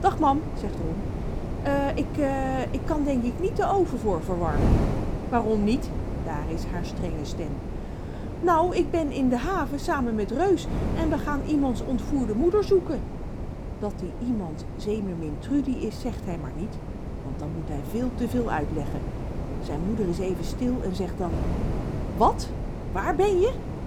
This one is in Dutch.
Dag, mam, zegt Ron, uh, ik, uh, ik kan denk ik niet de oven voor verwarmen. Waarom niet? Daar is haar strenge stem. Nou, ik ben in de haven samen met Reus en we gaan iemands ontvoerde moeder zoeken. Dat die iemand Zemermin Trudy is, zegt hij maar niet, want dan moet hij veel te veel uitleggen. Zijn moeder is even stil en zegt dan: Wat? Waar ben je?